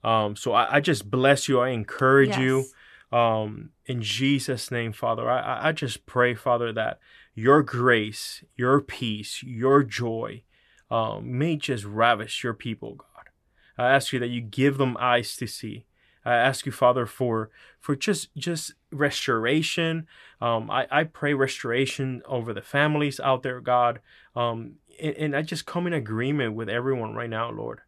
Um, so I, I just bless you. I encourage yes. you um, in Jesus name, Father. I, I just pray, Father, that your grace, your peace, your joy. Um, may just ravish your people, God. I ask you that you give them eyes to see. I ask you, Father, for for just just restoration. Um, I, I pray restoration over the families out there, God. Um, and, and I just come in agreement with everyone right now, Lord.